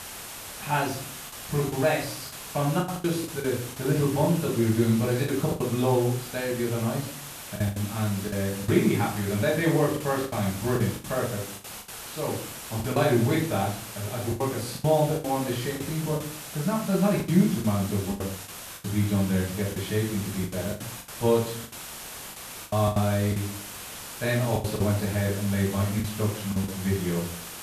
has progressed from not just the, the little buns that we were doing, but I did a couple of loaves there the other night um, and uh, really happy with them. They, they worked first time. Brilliant. Perfect. So I'm delighted with that. I, I could work a small bit more on the shaping, but there's not, there's not a huge amount of work to be done there to get the shaping to be better. But I. Then also went ahead and made my instructional video.